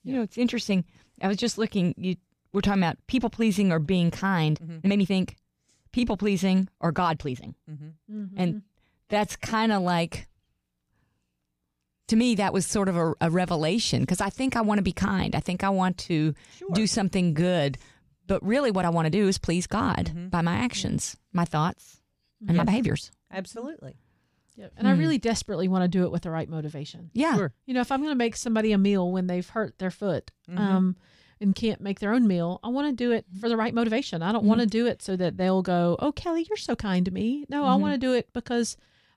you know it's interesting i was just looking you are talking about people pleasing or being kind and mm-hmm. it made me think people pleasing or god pleasing mm-hmm. Mm-hmm. and that's kind of like to me that was sort of a, a revelation because i think i want to be kind i think i want to sure. do something good but really what i want to do is please god mm-hmm. by my actions mm-hmm. my thoughts and yes. my behaviors absolutely Yep. And mm-hmm. I really desperately want to do it with the right motivation. Yeah. You know, if I'm going to make somebody a meal when they've hurt their foot mm-hmm. um, and can't make their own meal, I want to do it for the right motivation. I don't mm-hmm. want to do it so that they'll go, oh, Kelly, you're so kind to me. No, mm-hmm. I want to do it because